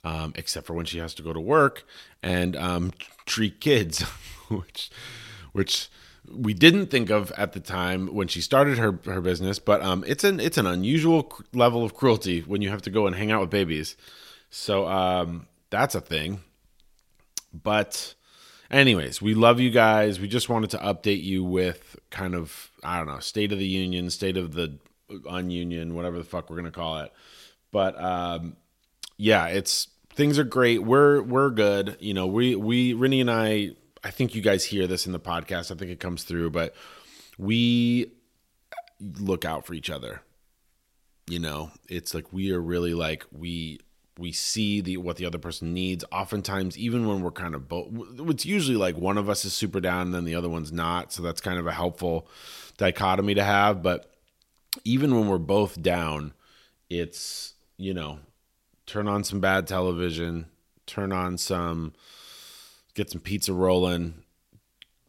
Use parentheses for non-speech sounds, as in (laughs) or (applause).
Um, except for when she has to go to work and um, treat kids, (laughs) which which we didn't think of at the time when she started her, her business. But um, it's an it's an unusual level of cruelty when you have to go and hang out with babies. So um, that's a thing. But, anyways, we love you guys. We just wanted to update you with kind of, I don't know, state of the union, state of the ununion, whatever the fuck we're going to call it. But, um, yeah, it's. Things are great. We're we're good. You know, we we Rini and I. I think you guys hear this in the podcast. I think it comes through. But we look out for each other. You know, it's like we are really like we we see the what the other person needs. Oftentimes, even when we're kind of both, it's usually like one of us is super down, and then the other one's not. So that's kind of a helpful dichotomy to have. But even when we're both down, it's you know turn on some bad television, turn on some get some pizza rolling,